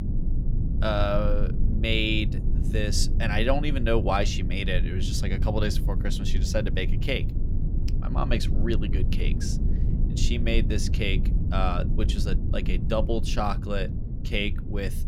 made this, and I don't even know why she made it. It was just like a couple of days before Christmas, she decided to bake a cake. My mom makes really good cakes, and she made this cake, uh, which was a like a double chocolate cake with